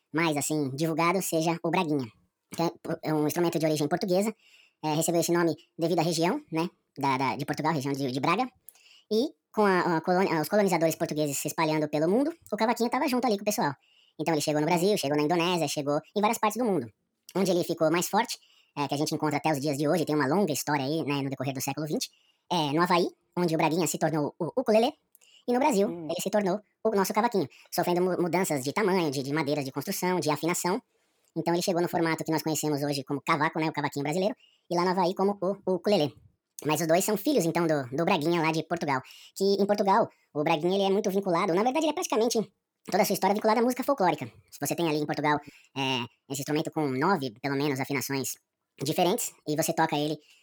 mais assim divulgado seja o braguinha, que É um instrumento de origem portuguesa, é, recebeu esse nome devido à região, né? Da, da, de Portugal, região de, de Braga, e com a, a coloni- os colonizadores portugueses se espalhando pelo mundo, o cavaquinho estava junto ali com o pessoal. Então ele chegou no Brasil, chegou na Indonésia, chegou em várias partes do mundo. Onde ele ficou mais forte, é, que a gente encontra até os dias de hoje, tem uma longa história aí né, no decorrer do século XX, é no Havaí, onde o Braguinha se tornou o ukulele, e no Brasil hum. ele se tornou o nosso cavaquinho, sofrendo mu- mudanças de tamanho, de, de madeiras de construção, de afinação. Então ele chegou no formato que nós conhecemos hoje como cavaco, né, o cavaquinho brasileiro, e lá no Havaí como o, o ukulele. Mas os dois são filhos, então, do, do Braguinha lá de Portugal, que em Portugal o Braguinha ele é muito vinculado, na verdade ele é praticamente toda a sua história é vinculada à música folclórica. Você tem ali em Portugal é, esse instrumento com nove, pelo menos, afinações diferentes e você toca ele